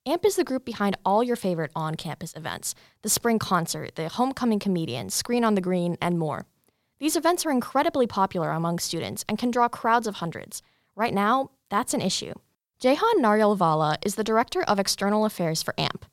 AMP is the group behind all your favorite on-campus events: the spring concert, the homecoming comedian, Screen on the Green, and more. These events are incredibly popular among students and can draw crowds of hundreds. Right now, that's an issue. Jehan Naryalvala is the Director of External Affairs for AMP.